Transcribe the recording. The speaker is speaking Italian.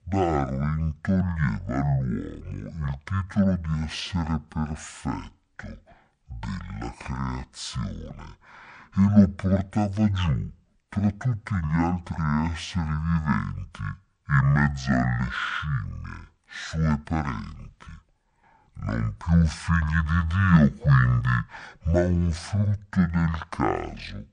Darwin toglieva all'uomo il titolo di essere perfetto, della creazione, e lo portava giù tra tutti gli altri esseri viventi, in mezzo alle scimmie, sue parenti. Non più figli di Dio, quindi, ma un frutto del caso